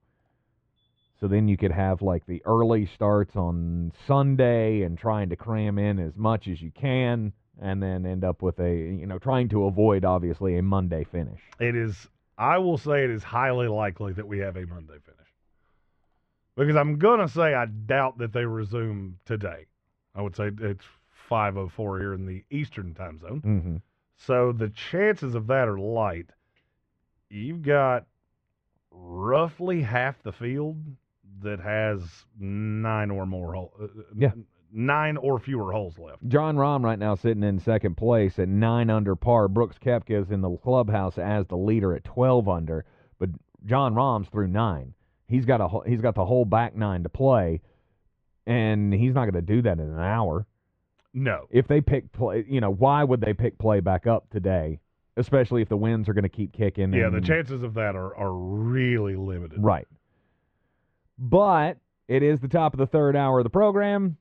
So then you could have like the early starts on Sunday and trying to cram in as much as you can and then end up with a you know trying to avoid obviously a monday finish. It is I will say it is highly likely that we have a monday finish. Because I'm going to say I doubt that they resume today. I would say it's 5:04 here in the eastern time zone. Mm-hmm. So the chances of that are light. You've got roughly half the field that has nine or more. Uh, yeah. Nine or fewer holes left. John Rahm right now sitting in second place at nine under par. Brooks Koepka is in the clubhouse as the leader at twelve under. But John Rahm's through nine. He's got a he's got the whole back nine to play, and he's not going to do that in an hour. No. If they pick play, you know, why would they pick play back up today? Especially if the winds are going to keep kicking. Yeah, and... the chances of that are are really limited. Right. But. It is the top of the third hour of the program.